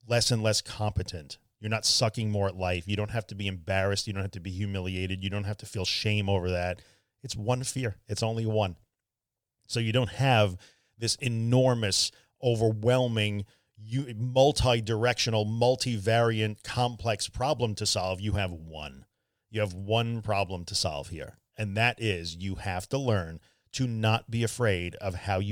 less and less competent you're not sucking more at life you don't have to be embarrassed you don't have to be humiliated you don't have to feel shame over that it's one fear it's only one so you don't have this enormous overwhelming you multi-directional, multi complex problem to solve. You have one. You have one problem to solve here, and that is you have to learn to not be afraid of how